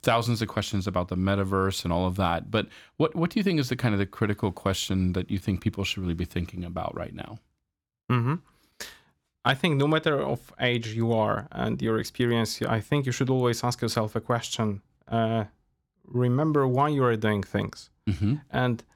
thousands of questions about the metaverse and all of that. But what, what do you think is the kind of the critical question that you think people should really be thinking about right now? mm Hmm. I think no matter of age you are and your experience, I think you should always ask yourself a question. Uh, remember why you are doing things. Mm-hmm. And